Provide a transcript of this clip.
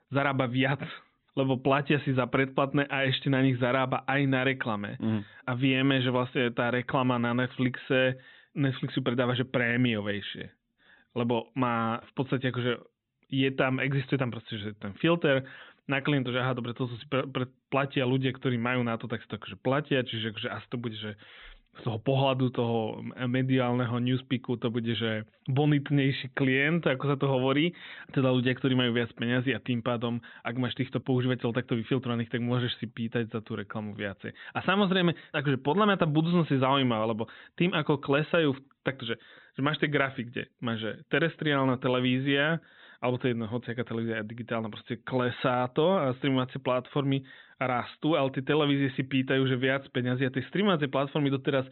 zarába viac lebo platia si za predplatné a ešte na nich zarába aj na reklame. Mm. A vieme, že vlastne tá reklama na Netflixe Netflix ju predáva, že prémiovejšie. Lebo má v podstate akože je tam, existuje tam proste že ten filter na to že aha, dobre, to so si platia ľudia, ktorí majú na to, tak si to akože platia, čiže akože asi to bude, že z toho pohľadu toho mediálneho newspeaku to bude, že bonitnejší klient, ako sa to hovorí. Teda ľudia, ktorí majú viac peniazy a tým pádom, ak máš týchto používateľov takto vyfiltrovaných, tak môžeš si pýtať za tú reklamu viacej. A samozrejme, takže podľa mňa tá budúcnosť je zaujímavá, lebo tým, ako klesajú v Takže že, máš tie grafy, kde máš že terestriálna televízia, alebo to je jedno, hoci aká televízia je digitálna, proste klesá to a streamovacie platformy rastú, ale tie televízie si pýtajú, že viac peniazy a tie streamovacie platformy doteraz